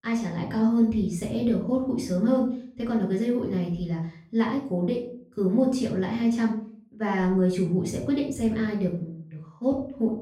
ai trả lãi cao hơn thì sẽ được hốt hụi sớm hơn thế còn ở cái dây hụi này thì là lãi cố định cứ một triệu lãi 200 và người chủ hụi sẽ quyết định xem ai được được hốt hụi